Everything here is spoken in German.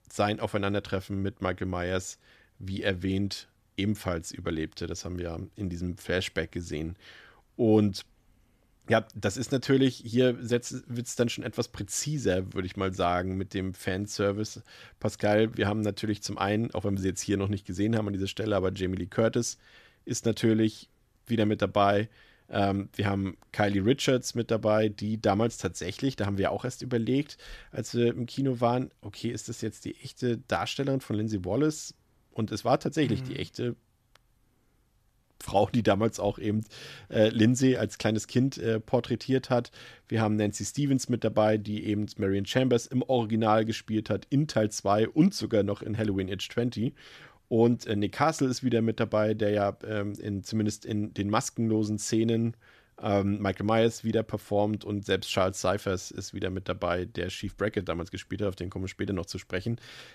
sein Aufeinandertreffen mit Michael Myers, wie erwähnt, ebenfalls überlebte. Das haben wir in diesem Flashback gesehen. Und. Ja, das ist natürlich, hier wird es dann schon etwas präziser, würde ich mal sagen, mit dem Fanservice. Pascal, wir haben natürlich zum einen, auch wenn wir sie jetzt hier noch nicht gesehen haben an dieser Stelle, aber Jamie Lee Curtis ist natürlich wieder mit dabei. Ähm, wir haben Kylie Richards mit dabei, die damals tatsächlich, da haben wir auch erst überlegt, als wir im Kino waren, okay, ist das jetzt die echte Darstellerin von Lindsay Wallace? Und es war tatsächlich mhm. die echte. Frau, die damals auch eben äh, Lindsay als kleines Kind äh, porträtiert hat. Wir haben Nancy Stevens mit dabei, die eben Marion Chambers im Original gespielt hat, in Teil 2 und sogar noch in Halloween Age 20. Und äh, Nick Castle ist wieder mit dabei, der ja ähm, in, zumindest in den maskenlosen Szenen ähm, Michael Myers wieder performt. Und selbst Charles Cyphers ist wieder mit dabei, der Chief Bracket damals gespielt hat, auf den kommen wir später noch zu sprechen.